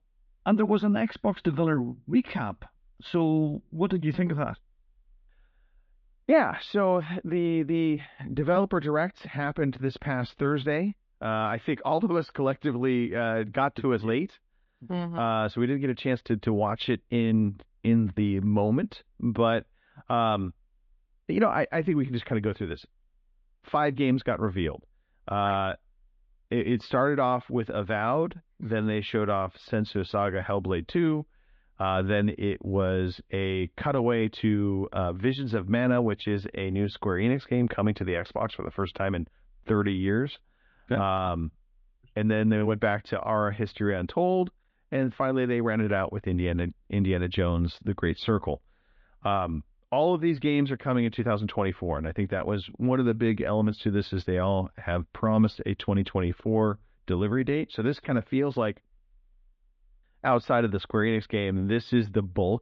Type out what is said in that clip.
And there was an Xbox Developer recap. So what did you think of that? Yeah. So the the developer directs happened this past Thursday. Uh, I think all of us collectively uh, got to it late. Mm-hmm. Uh, so we didn't get a chance to to watch it in in the moment. But um, you know, I, I think we can just kind of go through this. Five games got revealed. Right. Uh it started off with avowed then they showed off Sensu saga Hellblade 2. Uh, then it was a cutaway to uh, visions of Mana which is a new Square Enix game coming to the Xbox for the first time in 30 years yeah. um and then they went back to our history untold and finally they ran it out with Indiana Indiana Jones the Great Circle um all of these games are coming in 2024 and i think that was one of the big elements to this is they all have promised a 2024 delivery date so this kind of feels like outside of the square enix game this is the